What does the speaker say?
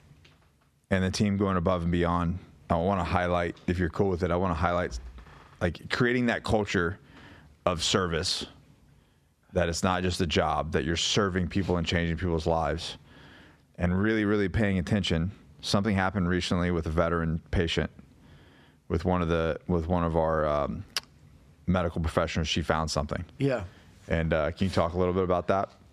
and the team going above and beyond, I wanna highlight, if you're cool with it, I wanna highlight like creating that culture of service that it's not just a job, that you're serving people and changing people's lives and really, really paying attention. Something happened recently with a veteran patient with one of the with one of our um, medical professionals, she found something. Yeah, and uh, can you talk a little bit about that?